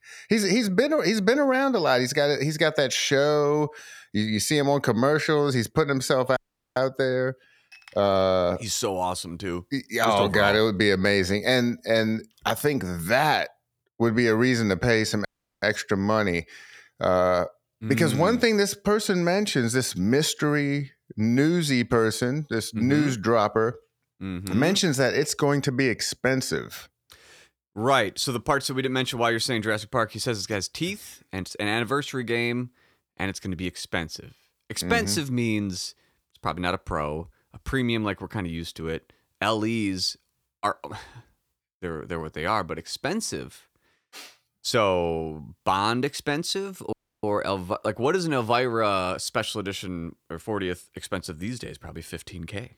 he's been he's been around a lot he's got he's got that show you, you see him on commercials he's putting himself out there uh he's so awesome too yeah oh god cry. it would be amazing and and i think that would be a reason to pay some extra money uh because mm-hmm. one thing this person mentions, this mystery newsy person, this mm-hmm. news dropper, mm-hmm. mentions that it's going to be expensive, right? So the parts that we didn't mention, while you're saying Jurassic Park, he says it has teeth and it's an anniversary game, and it's going to be expensive. Expensive mm-hmm. means it's probably not a pro, a premium like we're kind of used to it. Le's are they're they're what they are, but expensive. So, Bond expensive or Elv- like what is an Elvira special edition or 40th expensive these days? Probably 15K,